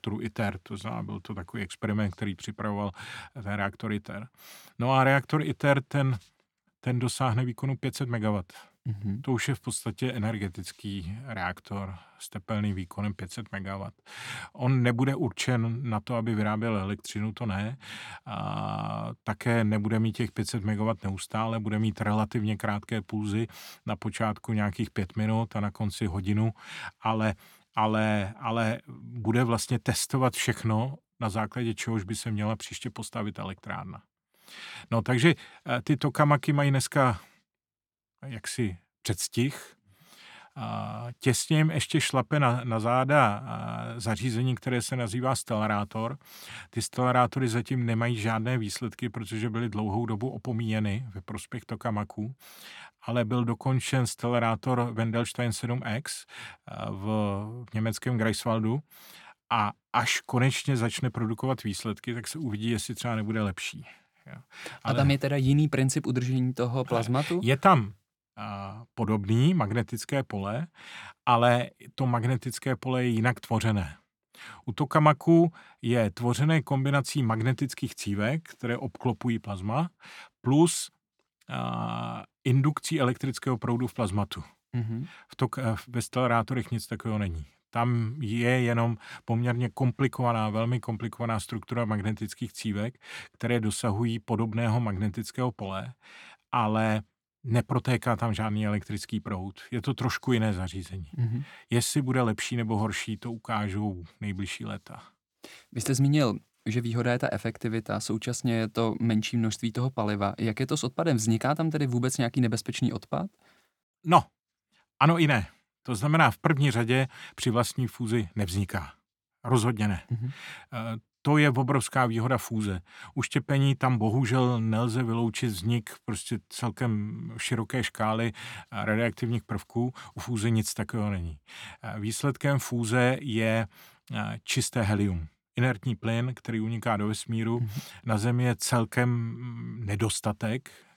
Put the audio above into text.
ITER. To byl to takový experiment, který připravoval ten reaktor ITER. No a reaktor ITER, ten, ten dosáhne výkonu 500 MW. To už je v podstatě energetický reaktor s tepelným výkonem 500 MW. On nebude určen na to, aby vyráběl elektřinu, to ne. A, také nebude mít těch 500 MW neustále, bude mít relativně krátké pulzy na počátku nějakých 5 minut a na konci hodinu, ale, ale, ale bude vlastně testovat všechno, na základě čehož by se měla příště postavit elektrárna. No, takže tyto kamaky mají dneska jaksi předstih. Těsně jim ještě šlape na, na záda zařízení, které se nazývá stelerátor. Ty stelerátory zatím nemají žádné výsledky, protože byly dlouhou dobu opomíjeny ve prospěch tokamaků, ale byl dokončen stelerátor Wendelstein 7X v, v německém Greifswaldu a až konečně začne produkovat výsledky, tak se uvidí, jestli třeba nebude lepší. A ale, tam je teda jiný princip udržení toho plazmatu? Je tam, podobný magnetické pole, ale to magnetické pole je jinak tvořené. U tokamaku je tvořené kombinací magnetických cívek, které obklopují plazma, plus a, indukcí elektrického proudu v plazmatu. Mm-hmm. V to, ve nic takového není. Tam je jenom poměrně komplikovaná, velmi komplikovaná struktura magnetických cívek, které dosahují podobného magnetického pole, ale Neprotéká tam žádný elektrický proud. Je to trošku jiné zařízení. Mm-hmm. Jestli bude lepší nebo horší, to ukážou nejbližší léta. Vy jste zmínil, že výhoda je ta efektivita, současně je to menší množství toho paliva. Jak je to s odpadem? Vzniká tam tedy vůbec nějaký nebezpečný odpad? No, ano i ne. To znamená, v první řadě při vlastní fúzi nevzniká. Rozhodně ne. Mm-hmm. Uh, to je obrovská výhoda fůze. U štěpení tam bohužel nelze vyloučit vznik prostě celkem široké škály radioaktivních prvků. U fůze nic takového není. Výsledkem fůze je čisté helium inertní plyn, který uniká do vesmíru, hmm. na Zemi je celkem nedostatek.